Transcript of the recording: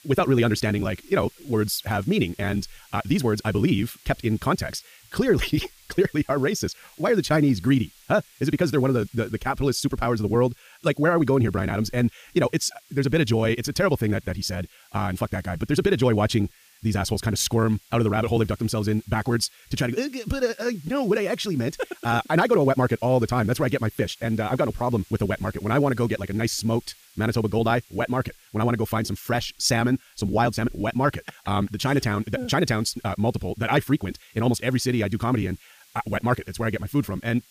without really understanding, like, you know, words have meaning. And uh, these words, I believe, kept in context, clearly, clearly are racist. Why are the Chinese greedy? Huh? Is it because they're one of the, the, the capitalist superpowers of the world? Like, where are we going here, Brian Adams? And you know, it's there's a bit of joy. It's a terrible thing that that he said, uh, and fuck that guy. But there's a bit of joy watching these assholes kind of squirm out of the rabbit hole they've ducked themselves in backwards to try to. But uh, I know what I actually meant. Uh, and I go to a wet market all the time. That's where I get my fish. And, uh, I've got no problem with a wet market. When I want to go get like a nice smoked Manitoba Goldeye, wet market. When I want to go find some fresh salmon, some wild salmon, wet market. Um, the Chinatown, the Chinatown's, uh, multiple that I frequent in almost every city I do comedy in, uh, wet market. It's where I get my food from. And,